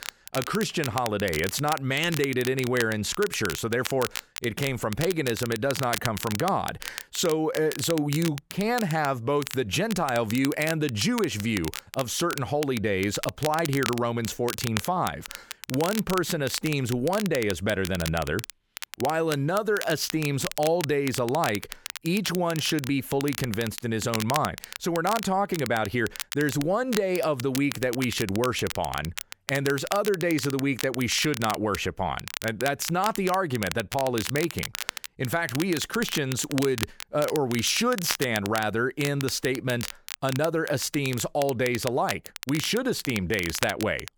a Christian holiday. It's not mandated anywhere in scripture. So therefore, it came from paganism, it does not come from God. So uh, so you can have both the Gentile view and the Jewish view of certain holy days applied here to Romans 14:5. One person esteems one day is better than another. While another esteems all days alike, each one should be fully convinced in his own mind. So, we're not talking about here, there's one day of the week that we should worship on, and there's other days of the week that we should not worship on. And that's not the argument that Paul is making. In fact, we as Christians would, uh, or we should stand rather, in the statement, another esteems all days alike. We should esteem days that way.